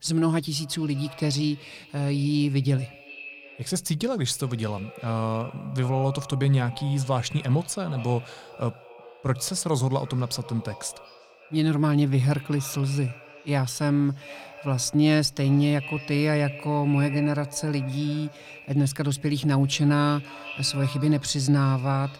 z mnoha tisíců lidí, kteří ji viděli. Jak se cítila, když jsi to viděla? Vyvolalo to v tobě nějaký zvláštní emoce nebo proč se rozhodla o tom napsat ten text? Mě normálně vyhrkly slzy. Já jsem vlastně stejně jako ty a jako moje generace lidí dneska dospělých naučená svoje chyby nepřiznávat,